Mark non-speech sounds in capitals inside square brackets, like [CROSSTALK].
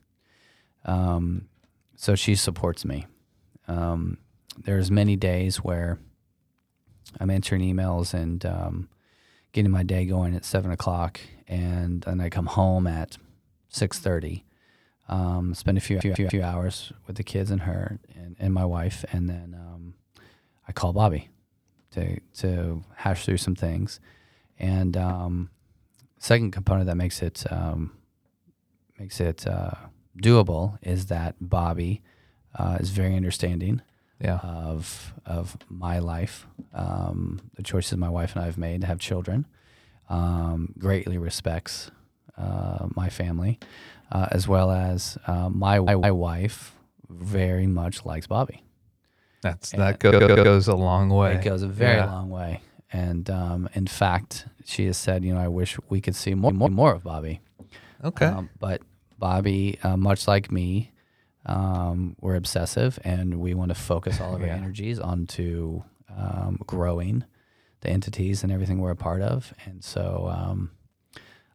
Um, so she supports me. Um, there's many days where I'm answering emails and um, getting my day going at seven o'clock and then I come home at 6.30, um, spend a few hours with the kids and her and, and my wife and then um, I call Bobby to, to hash through some things and um, second component that makes it, um, makes it uh, doable is that Bobby uh, is very understanding yeah. of, of my life, um, the choices my wife and I have made to have children, um, greatly respects uh, my family, uh, as well as uh, my wife very much likes Bobby. That's, that goes a long way. It goes a very yeah. long way. And um, in fact, she has said, you know, I wish we could see more of Bobby. Okay. Uh, but Bobby, uh, much like me, um, we're obsessive and we want to focus all of our [LAUGHS] yeah. energies onto um, growing the entities and everything we're a part of and so um,